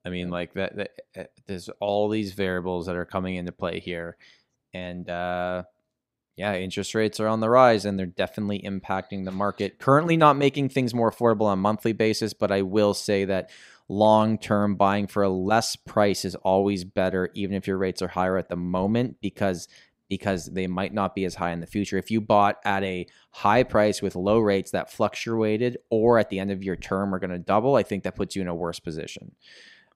I mean, like that. that uh, there's all these variables that are coming into play here. And uh, yeah, interest rates are on the rise and they're definitely impacting the market. Currently, not making things more affordable on a monthly basis, but I will say that long term buying for a less price is always better, even if your rates are higher at the moment, because, because they might not be as high in the future. If you bought at a high price with low rates that fluctuated or at the end of your term are going to double, I think that puts you in a worse position.